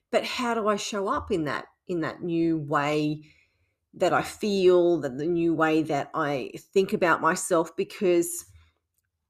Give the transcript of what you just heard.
But how do I show up in that in that new way that I feel, that the new way that I think about myself? Because